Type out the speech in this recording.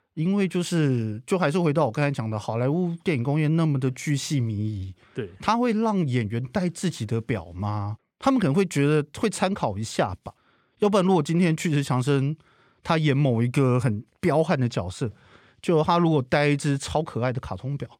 ，因为就是就还是回到我刚才讲的好莱坞电影工业那么的巨细靡遗，对他会让演员戴自己的表吗？他们可能会觉得会参考一下吧。要不然，如果今天巨石强森他演某一个很彪悍的角色，就他如果戴一只超可爱的卡通表